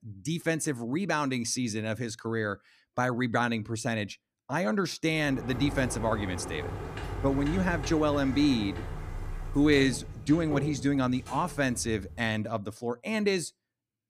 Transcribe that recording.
defensive rebounding season of his career by rebounding percentage. I understand the defensive arguments, David, but when you have Joel Embiid, who is doing what he's doing on the offensive end of the floor and is